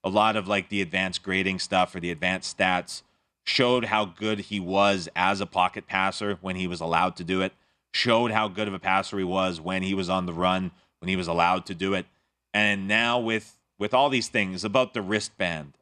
a lot of like the advanced grading stuff or the advanced stats showed how good he was as a pocket passer when he was allowed to do it showed how good of a passer he was when he was on the run when he was allowed to do it and now with with all these things about the wristband